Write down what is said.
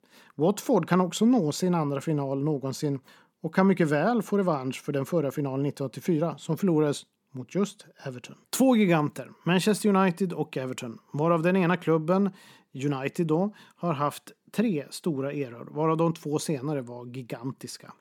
Watford kan också nå sin andra final någonsin och kan mycket väl få revansch för den förra finalen 1984 som förlorades mot just Everton. Två giganter, Manchester United och Everton, varav den ena klubben, United då, har haft tre stora erör, varav de två senare var gigantiska.